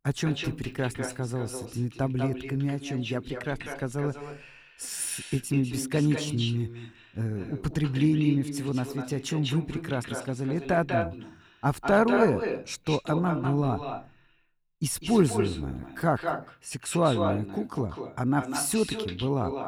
о чем ты прекрасно сказала с этими таблетками, о чем я прекрасно сказала с этими бесконечными э, употреблениями всего на свете, о чем вы прекрасно сказали, это одно. А второе, что она была используемая как сексуальная кукла она все-таки была